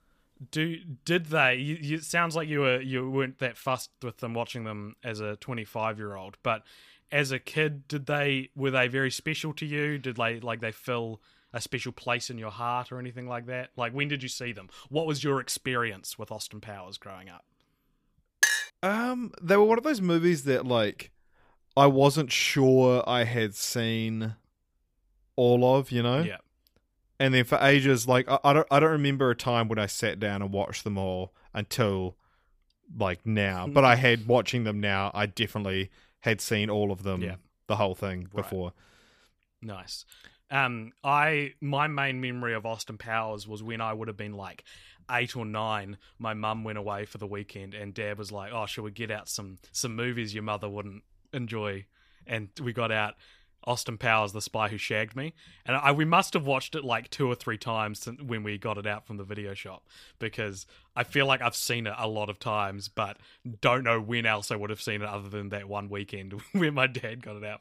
Do did they? You, it sounds like you were you weren't that fussed with them watching them as a twenty five year old. But as a kid, did they were they very special to you? Did they like they fill a special place in your heart or anything like that? Like when did you see them? What was your experience with Austin Powers growing up? Um, they were one of those movies that like I wasn't sure I had seen all of. You know, yeah and then for ages like i don't i don't remember a time when i sat down and watched them all until like now but i had watching them now i definitely had seen all of them yeah. the whole thing before right. nice um i my main memory of austin powers was when i would have been like 8 or 9 my mum went away for the weekend and dad was like oh should we get out some some movies your mother wouldn't enjoy and we got out austin powers the spy who shagged me and i we must have watched it like two or three times when we got it out from the video shop because i feel like i've seen it a lot of times but don't know when else i would have seen it other than that one weekend where my dad got it out